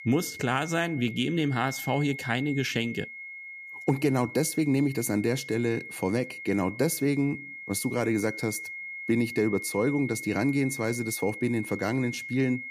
muss klar sein. Wir geben dem HSV hier keine Geschenke. Und genau deswegen nehme ich das an der Stelle vorweg. Genau deswegen, was du gerade gesagt hast bin ich der Überzeugung, dass die Rangehensweise des VfB in den vergangenen Spielen